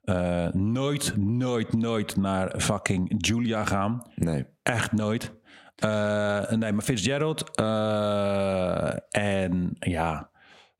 uh, nooit nooit nooit naar fucking julia gaan nee echt nooit uh, nee maar fitzgerald uh, en ja